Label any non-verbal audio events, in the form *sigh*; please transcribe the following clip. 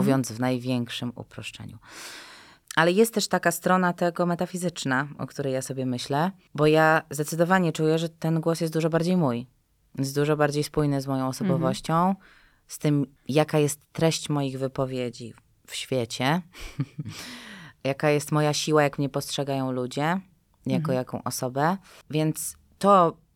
w największym uproszczeniu. Ale jest też taka strona tego metafizyczna, o której ja sobie myślę, bo ja zdecydowanie czuję, że ten głos jest dużo bardziej mój, jest dużo bardziej spójny z moją osobowością. Mhm. Z tym, jaka jest treść moich wypowiedzi w świecie, *grym* jaka jest moja siła, jak mnie postrzegają ludzie, jako mm. jaką osobę. Więc to